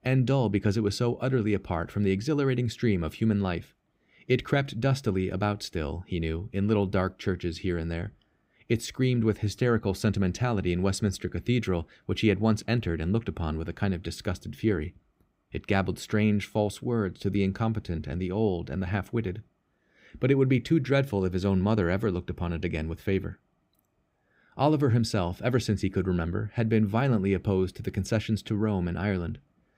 and dull because it was so utterly apart from the exhilarating stream of human life. It crept dustily about still, he knew, in little dark churches here and there. It screamed with hysterical sentimentality in Westminster Cathedral, which he had once entered and looked upon with a kind of disgusted fury. It gabbled strange false words to the incompetent and the old and the half witted. But it would be too dreadful if his own mother ever looked upon it again with favor. Oliver himself, ever since he could remember, had been violently opposed to the concessions to Rome and Ireland.